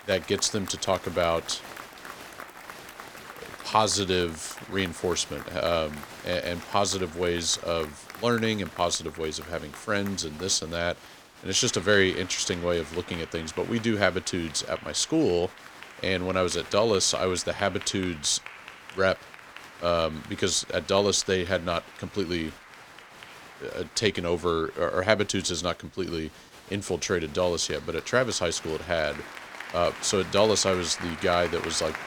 that gets them to talk about Positive reinforcement um, and and positive ways of learning and positive ways of having friends and this and that. And it's just a very interesting way of looking at things. But we do Habitudes at my school. And when I was at Dulles, I was the Habitudes rep um, because at Dulles, they had not completely uh, taken over, or, or Habitudes has not completely infiltrated Dulles yet. But at Travis High School, it had. Uh, so at Dulles, i was the guy that was like